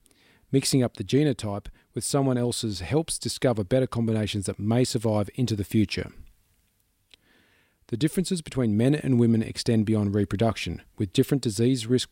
Mixing up the genotype with someone else's helps discover better combinations that may survive into the future. The differences between men and women extend beyond reproduction, with different disease risk